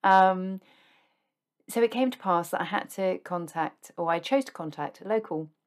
so it came to pass that I had to contact, or I chose to contact, a local